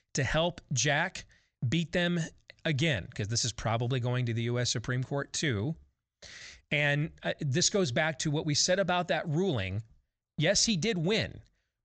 to help Jack beat them again, because this is probably going to the U.S. Supreme Court too. And uh, this goes back to what we said about that ruling. Yes, he did win.